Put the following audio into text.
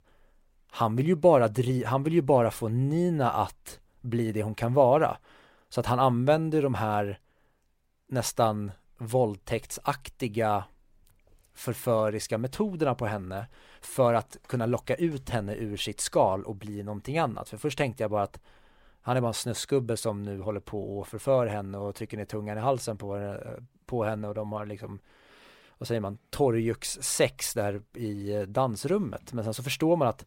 han vill, ju bara dri- han vill ju bara få Nina att bli det hon kan vara. Så att han använder de här nästan våldtäktsaktiga förföriska metoderna på henne för att kunna locka ut henne ur sitt skal och bli någonting annat. För först tänkte jag bara att han är bara en snuskgubbe som nu håller på och förför henne och trycker ner tungan i halsen på henne och de har liksom, vad säger man, sex där i dansrummet. Men sen så förstår man att